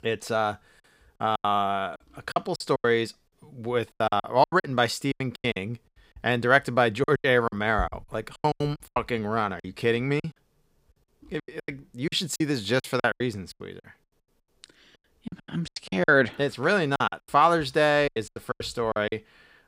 It's uh, uh, a couple stories with uh, all written by Stephen King and directed by George A. Romero. Like home, fucking run. Are you kidding me? If, like you should see this just for that reason squeezer yeah but i'm scared it's really not father's day is the first story